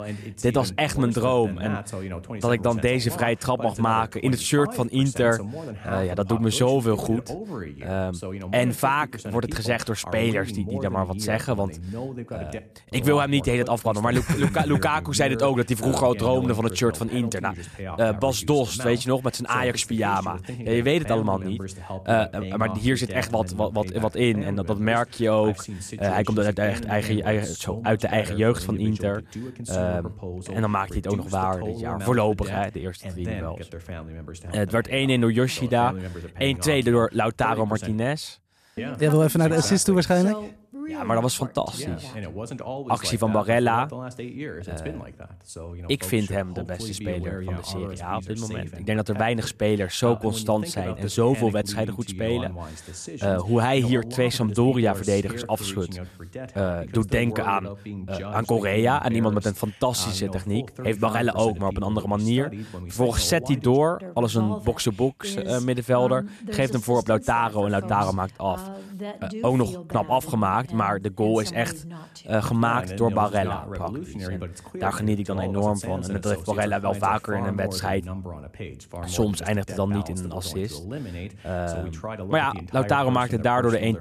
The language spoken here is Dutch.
Dit was echt mijn droom. en... Dat ik dan deze vrije trap mag maken in het shirt van Inter. Uh, ja, dat doet me zoveel goed. Um, en vaak wordt het gezegd door spelers die, die daar maar wat zeggen. Want uh, ik wil hem niet de hele tijd afbranden. Maar Lu- Luka- Lukaku zei het ook: dat hij vroeger al droomde van het shirt van Inter. Nou, uh, Bas Dost, weet je nog? Met zijn ajax Ja, Je weet het allemaal niet. Uh, maar hier zit echt wat, wat, wat, wat in. En dat, dat merk je ook. Uh, hij komt uit, eigen, eigen, zo uit de eigen jeugd van Inter. Um, en dan maakt hij het ook nog waar dit jaar. Voorlopig, hè, de eerste drie duels. Het werd 1-1 door Yoshida. 1-2 door Lautaro Martinez. Jij wil even naar de assist toe, waarschijnlijk. Ja, maar dat was fantastisch. Actie van Barella. Uh, ik vind hem de beste speler van de Serie A op dit moment. Ik denk dat er weinig spelers zo constant zijn. En zoveel wedstrijden goed spelen. Uh, hoe hij hier twee Sampdoria-verdedigers afschudt. Uh, doet denken aan. Uh, aan Korea, aan iemand met een fantastische techniek. Heeft Barella ook, maar op een andere manier. Vervolgens zet hij door, alles een box to box middenvelder. Geeft hem voor op Lautaro. En Lautaro maakt af. Uh, ook nog knap afgemaakt. Maar de goal is echt uh, gemaakt door Barella praktisch. En daar geniet ik dan enorm van. En dat heeft Barella wel vaker in een wedstrijd. Soms eindigt het dan niet in een assist. Uh... Maar ja, Lautaro maakte daardoor de